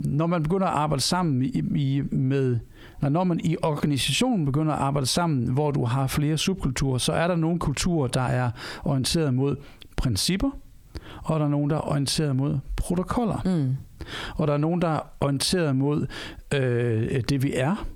Øh, når man begynder at arbejde sammen i med, med når man i organisationen begynder at arbejde sammen, hvor du har flere subkulturer, så er der nogle kulturer, der er orienteret mod principper, og der er nogle, der er orienteret mod protokoller. Og der er nogle, der er orienteret mod det, vi er,